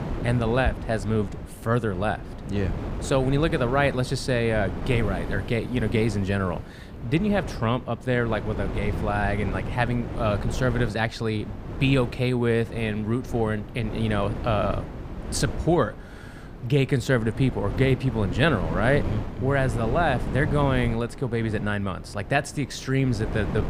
and the left has moved further left. Yeah. So when you look at the right, let's just say uh, gay right or gay you know gays in general, didn't you have Trump up there like with a gay flag and like having uh, conservatives actually be okay with and root for and, and you know uh, support gay conservative people or gay people in general right mm-hmm, mm-hmm. whereas the left they're going let's kill babies at nine months like that's the extremes that the the,